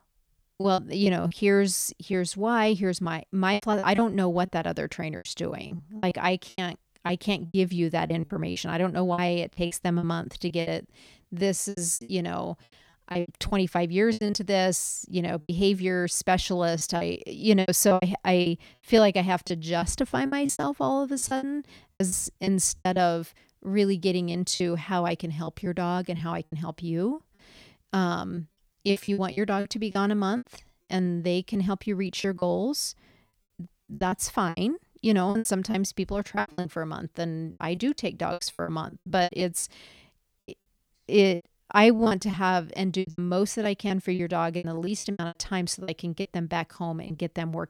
well you know here's here's why here's my my fl- i don't know what that other trainer's doing like i can't I can't give you that information. I don't know why it takes them a month to get it. This is, you know, I'm 25 years into this, you know, behavior specialist. I, you know, so I, I feel like I have to justify myself all of a sudden as instead of really getting into how I can help your dog and how I can help you. Um, if you want your dog to be gone a month and they can help you reach your goals, that's fine you know and sometimes people are traveling for a month and i do take dogs for a month but it's it, it i want to have and do the most that i can for your dog in the least amount of time so that i can get them back home and get them